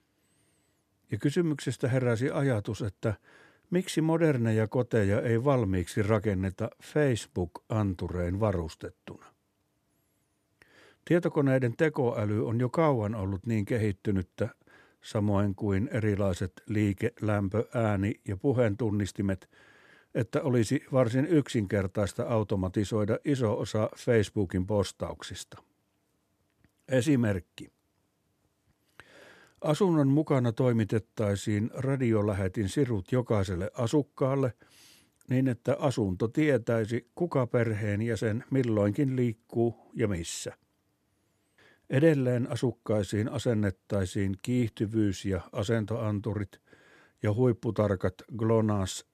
Ja kysymyksestä heräsi ajatus, että miksi moderneja koteja ei valmiiksi rakenneta Facebook-antureen varustettuna? Tietokoneiden tekoäly on jo kauan ollut niin kehittynyttä, samoin kuin erilaiset liike-, lämpö-, ääni- ja puheentunnistimet, että olisi varsin yksinkertaista automatisoida iso osa Facebookin postauksista. Esimerkki. Asunnon mukana toimitettaisiin radiolähetin sirut jokaiselle asukkaalle, niin että asunto tietäisi, kuka perheenjäsen milloinkin liikkuu ja missä. Edelleen asukkaisiin asennettaisiin kiihtyvyys- ja asentoanturit ja huipputarkat